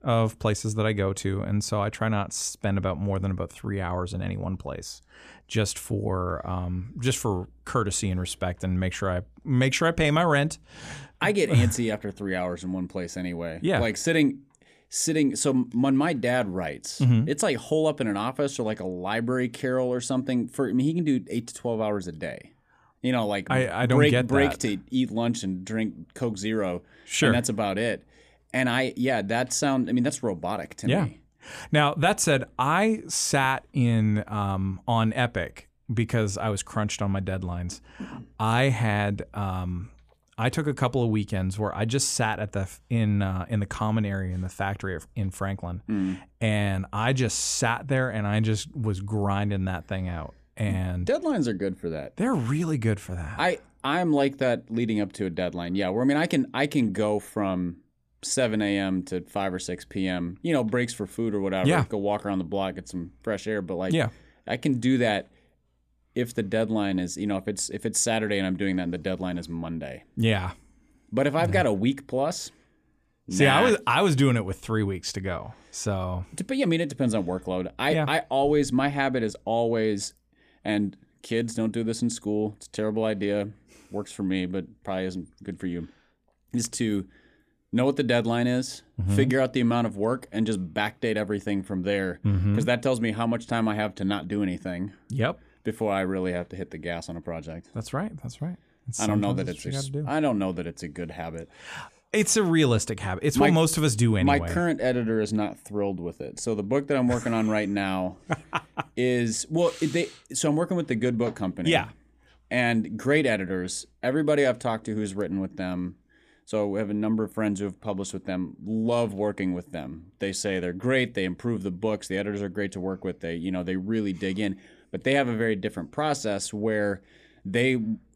of places that i go to and so i try not spend about more than about three hours in any one place just for um, just for courtesy and respect and make sure i make sure i pay my rent i get antsy after three hours in one place anyway yeah like sitting Sitting so when my dad writes, mm-hmm. it's like hole up in an office or like a library carol or something. For I mean, he can do eight to twelve hours a day, you know, like I, I break, don't get break that. to eat lunch and drink Coke Zero. Sure, and that's about it. And I yeah, that sound I mean that's robotic to yeah. me. Now that said, I sat in um, on Epic because I was crunched on my deadlines. I had. um I took a couple of weekends where I just sat at the f- in uh, in the common area in the factory of, in Franklin, mm. and I just sat there and I just was grinding that thing out. And deadlines are good for that; they're really good for that. I am like that leading up to a deadline. Yeah, where I mean, I can I can go from seven a.m. to five or six p.m. You know, breaks for food or whatever. Yeah. Like go walk around the block, get some fresh air. But like, yeah. I can do that if the deadline is you know if it's if it's saturday and i'm doing that and the deadline is monday yeah but if i've got a week plus see nah. i was i was doing it with 3 weeks to go so but Dep- i mean it depends on workload i yeah. i always my habit is always and kids don't do this in school it's a terrible idea works for me but probably isn't good for you is to know what the deadline is mm-hmm. figure out the amount of work and just backdate everything from there mm-hmm. cuz that tells me how much time i have to not do anything yep before I really have to hit the gas on a project. That's right. That's right. And I don't know that, that it's just, do. I don't know that it's a good habit. It's a realistic habit. It's my, what most of us do anyway. My current editor is not thrilled with it. So the book that I'm working on right now is well, they. So I'm working with the Good Book Company. Yeah. And great editors. Everybody I've talked to who's written with them. So we have a number of friends who have published with them. Love working with them. They say they're great. They improve the books. The editors are great to work with. They, you know, they really dig in but they have a very different process where they